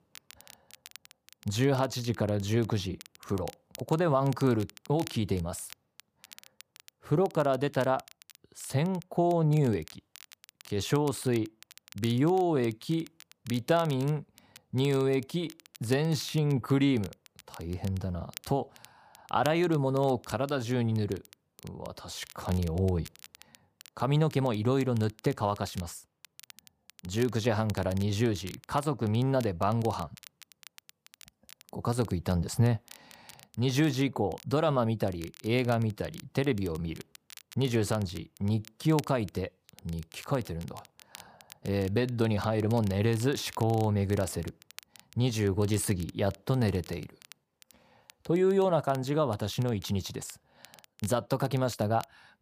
。18時から19時、風呂。ここでワンクールを聞いています。風呂から出たら、先行乳液、化粧水、美容液、ビタミン、乳液、全身クリーム。大変だな。と、あらゆるものを体中に塗る。確かに多い。髪の毛も色々塗って乾かします。19時半から20時、家族みんなで晩ご飯ご家族いたんですね。20時以降、ドラマ見たり、映画見たり、テレビを見る。23時、日記を書いて、日記書いてるんだ。えー、ベッドに入るも寝れず思考を巡らせる。25時過ぎ、やっと寝れている。というような感じが私の一日です。ざっと書きましたが